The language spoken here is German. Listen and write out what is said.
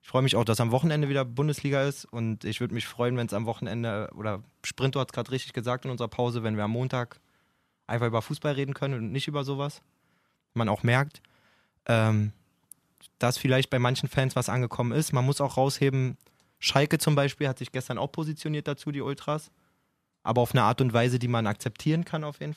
Ich freue mich auch, dass am Wochenende wieder Bundesliga ist. Und ich würde mich freuen, wenn es am Wochenende, oder Sprinto hat es gerade richtig gesagt in unserer Pause, wenn wir am Montag einfach über Fußball reden können und nicht über sowas. Man auch merkt, ähm, dass vielleicht bei manchen Fans was angekommen ist. Man muss auch rausheben, Schalke zum Beispiel hat sich gestern auch positioniert dazu, die Ultras. Aber auf eine Art und Weise, die man akzeptieren kann, auf jeden